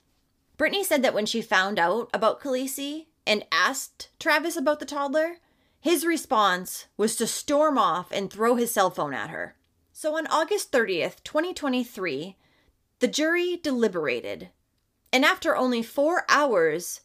Brittany said that when she found out about Khaleesi and asked Travis about the toddler, his response was to storm off and throw his cell phone at her. So on August 30th, 2023, the jury deliberated, and after only four hours,